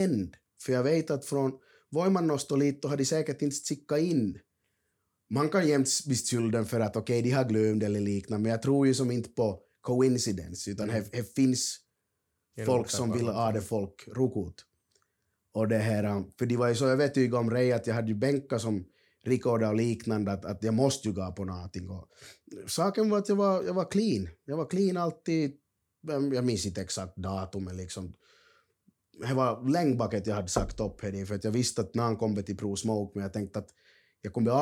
för jag vet att från, vågar man lite, har de säkert inte stickat in. Man kan jämt bli dem för att okej, okay, de har glömt eller liknande, men jag tror ju som inte på coincidence. Utan mm. här, här finns det finns folk som vart, vill ha folk &lt och det här. För &lt var ju så jag jag &lt om dig, att jag hade &lt &lt Rekorder och liknande. Att jag måste ju gå på någonting. Saken var att jag var, jag var clean. Jag var clean alltid. Jag minns inte exakt datum, liksom. Det var länge sedan jag hade sagt upp mig. För jag visste att när kom komma till Smoke, Men jag tänkte att jag kommer